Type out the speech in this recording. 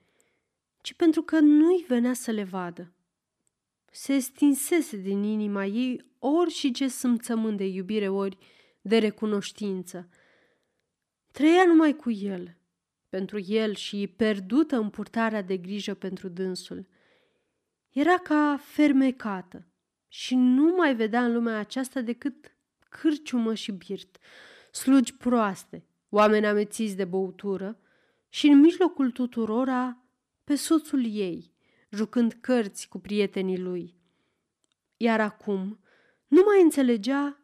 ci pentru că nu-i venea să le vadă. Se stinsese din inima ei ori și ce sâmțământ de iubire, ori de recunoștință. Trăia numai cu el, pentru el și pierdută în purtarea de grijă pentru dânsul. Era ca fermecată și nu mai vedea în lumea aceasta decât cârciumă și birt, slugi proaste, oameni amețiți de băutură și în mijlocul tuturora pe soțul ei, jucând cărți cu prietenii lui. Iar acum nu mai înțelegea